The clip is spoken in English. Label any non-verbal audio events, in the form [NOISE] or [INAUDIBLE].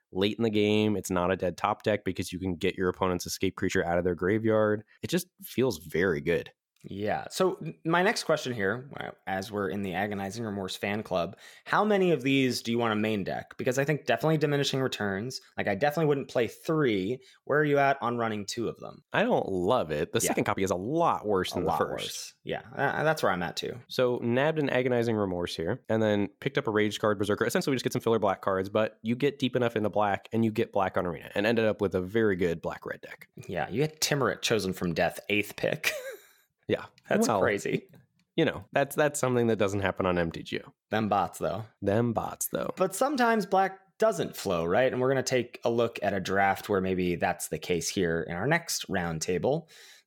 Late in the game, it's not a dead top deck because you can get your opponent's escape creature out of their graveyard. It just feels very good. Yeah. So, my next question here, as we're in the Agonizing Remorse fan club, how many of these do you want to main deck? Because I think definitely diminishing returns. Like, I definitely wouldn't play three. Where are you at on running two of them? I don't love it. The yeah. second copy is a lot worse a than lot the first. Worse. Yeah. That's where I'm at too. So, nabbed an Agonizing Remorse here and then picked up a Rage card, Berserker. Essentially, we just get some filler black cards, but you get deep enough in the black and you get black on arena and ended up with a very good black red deck. Yeah. You had Timurit chosen from death, eighth pick. [LAUGHS] Yeah. That's how, crazy. You know, that's that's something that doesn't happen on MTGO. Them bots though. Them bots though. But sometimes black doesn't flow right and we're going to take a look at a draft where maybe that's the case here in our next round table